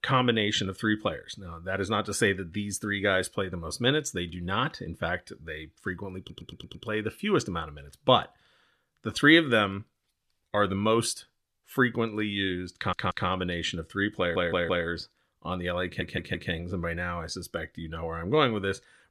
combination of three players. Now, that is not to say that these three guys play the most minutes. They do not. In fact, they frequently play the fewest amount of minutes. But the three of them are the most frequently used combination of three players on the LA Kings. And by now, I suspect you know where I'm going with this